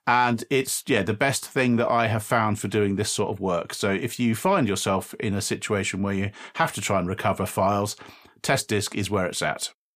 And it's, yeah, the best thing that I have found for doing this sort of work. So if you find yourself in a situation where you have to try and recover files, Test Disk is where it's at.